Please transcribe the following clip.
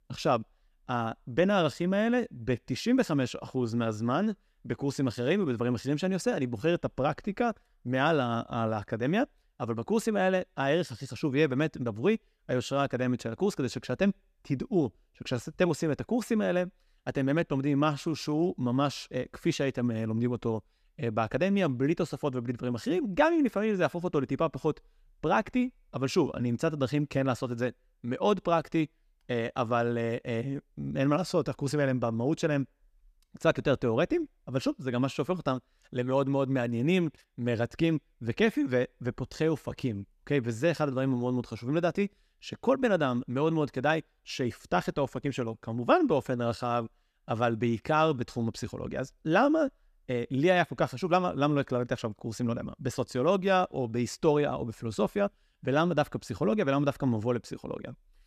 עכשיו, בין הערכים האלה, ב-95% מהזמן, בקורסים אחרים ובדברים אחרים שאני עושה, אני בוחר את הפרקטיקה מעל ה- ה- האקדמיה, אבל בקורסים האלה, הערך הכי חשוב יהיה באמת עבורי היושרה האקדמית של הקורס, כדי שכשאתם תדעו שכשאתם עושים את הקורסים האלה, אתם באמת לומדים משהו שהוא ממש אה, כפי שהייתם אה, לומדים אותו אה, באקדמיה, בלי תוספות ובלי דברים אחרים, גם אם לפעמים זה יהפוך אותו לטיפה פחות פרקטי, אבל שוב, אני אמצא את הדרכים כן לעשות את זה מאוד פרקטי. אבל אה, אה, אה, אה, אין מה לעשות, הקורסים האלה הם במהות שלהם קצת יותר תיאורטיים, אבל שוב, זה גם מה שהופך אותם למאוד מאוד מעניינים, מרתקים וכיפים ו- ופותחי אופקים, אוקיי? וזה אחד הדברים המאוד מאוד חשובים לדעתי, שכל בן אדם מאוד מאוד כדאי שיפתח את האופקים שלו, כמובן באופן רחב, אבל בעיקר בתחום הפסיכולוגיה. אז למה, אה, לי היה כל כך חשוב, למה, למה לא הקלבתי עכשיו קורסים לא יודע מה? בסוציולוגיה או בהיסטוריה או בפילוסופיה, ולמה דווקא פסיכולוגיה ולמה דווקא מבוא לפסיכולוגיה?